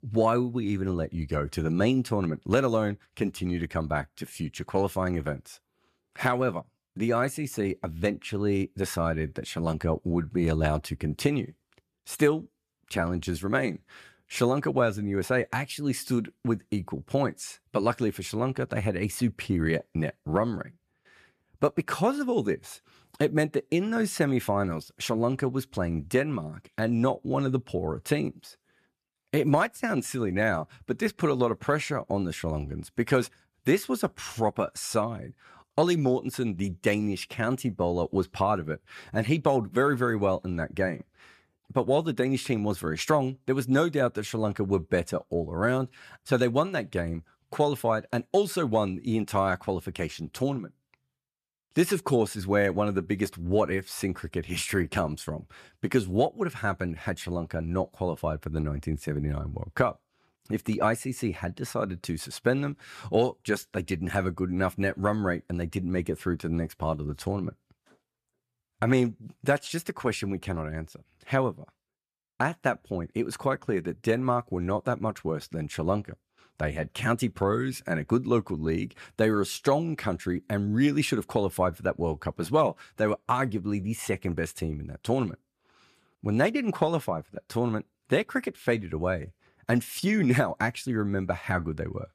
why would we even let you go to the main tournament, let alone continue to come back to future qualifying events? However, the ICC eventually decided that Sri Lanka would be allowed to continue. Still, challenges remain. Sri Lanka, Wales, in the USA actually stood with equal points, but luckily for Sri Lanka, they had a superior net run rate. But because of all this it meant that in those semi-finals Sri Lanka was playing Denmark and not one of the poorer teams. It might sound silly now but this put a lot of pressure on the Sri Lankans because this was a proper side. Ollie Mortensen the Danish county bowler was part of it and he bowled very very well in that game. But while the Danish team was very strong there was no doubt that Sri Lanka were better all around so they won that game qualified and also won the entire qualification tournament. This of course is where one of the biggest what if in cricket history comes from because what would have happened had Sri Lanka not qualified for the 1979 World Cup if the ICC had decided to suspend them or just they didn't have a good enough net run rate and they didn't make it through to the next part of the tournament. I mean that's just a question we cannot answer. However, at that point it was quite clear that Denmark were not that much worse than Sri Lanka. They had county pros and a good local league. They were a strong country and really should have qualified for that World Cup as well. They were arguably the second best team in that tournament. When they didn't qualify for that tournament, their cricket faded away, and few now actually remember how good they were.